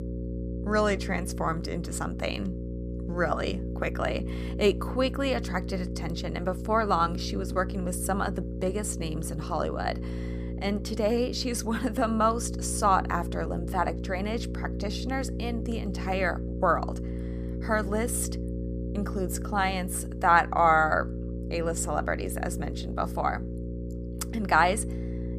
really transformed into something really quickly. It quickly attracted attention, and before long, she was working with some of the biggest names in Hollywood. And today, she's one of the most sought after lymphatic drainage practitioners in the entire world. Her list includes clients that are A list celebrities, as mentioned before. And guys,